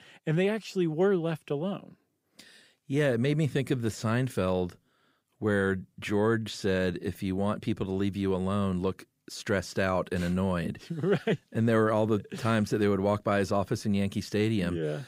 And they actually were left alone. Yeah, it made me think of the Seinfeld where George said, if you want people to leave you alone, look. Stressed out and annoyed, right? And there were all the times that they would walk by his office in Yankee Stadium, yeah.